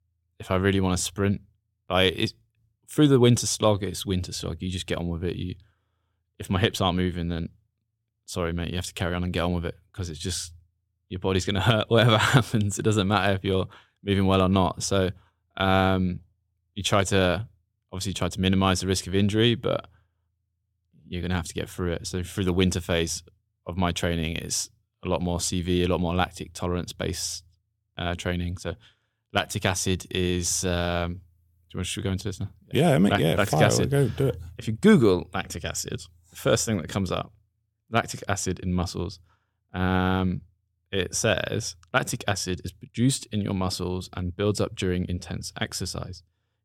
if I really want to sprint, I, it's, through the winter slog, it's winter slog. You just get on with it. You, if my hips aren't moving, then sorry, mate, you have to carry on and get on with it because it's just your body's going to hurt whatever happens. It doesn't matter if you're moving well or not. So um, you try to obviously try to minimize the risk of injury, but. You're gonna to have to get through it. So through the winter phase of my training, is a lot more CV, a lot more lactic tolerance-based uh, training. So lactic acid is. Do you want to go into this now? Yeah, I mean, L- yeah. Lactic acid. Go do it. If you Google lactic acid, the first thing that comes up: lactic acid in muscles. Um, it says lactic acid is produced in your muscles and builds up during intense exercise.